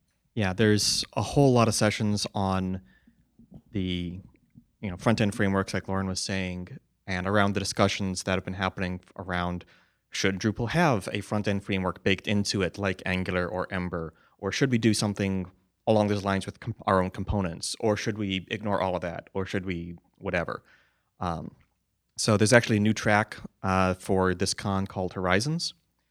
there's a whole lot of sessions on the you know front-end frameworks like lauren was saying and around the discussions that have been happening around should drupal have a front-end framework baked into it like angular or ember or should we do something along those lines with comp- our own components or should we ignore all of that or should we whatever um, so there's actually a new track uh, for this con called horizons